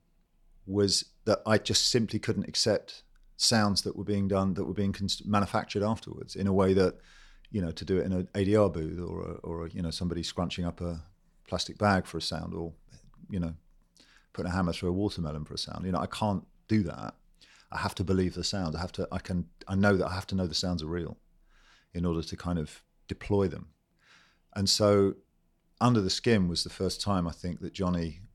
was. That I just simply couldn't accept sounds that were being done, that were being cons- manufactured afterwards in a way that, you know, to do it in an ADR booth or, a, or a, you know, somebody scrunching up a plastic bag for a sound or, you know, putting a hammer through a watermelon for a sound, you know, I can't do that. I have to believe the sounds. I have to, I can, I know that I have to know the sounds are real in order to kind of deploy them. And so, under the skin was the first time I think that Johnny,